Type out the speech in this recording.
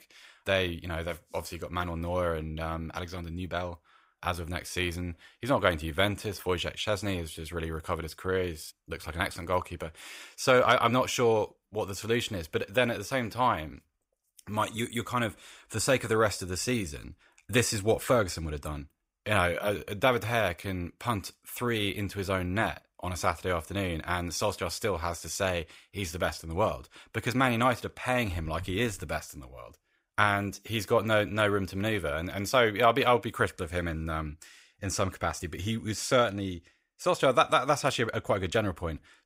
They, you know, they've obviously got Manuel Neuer and um, Alexander Neubel as of next season. He's not going to Juventus. Wojciech Szczesny has just really recovered his career. He looks like an excellent goalkeeper. So I, I'm not sure what the solution is. But then at the same time, might you, you kind of for the sake of the rest of the season. This is what Ferguson would have done. You know, David Hare can punt three into his own net on a Saturday afternoon, and Solskjaer still has to say he's the best in the world because Man United are paying him like he is the best in the world. And he's got no, no room to maneuver. And, and so yeah, I'll, be, I'll be critical of him in, um, in some capacity, but he was certainly, Solskjaer, that, that, that's actually a, a quite good general point.